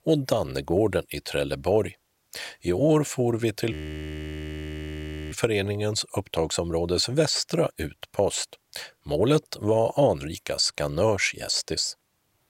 och Dannegården i Trelleborg. I år for vi till föreningens upptagsområdes västra utpost. Målet var anrika Skanörs Gästis.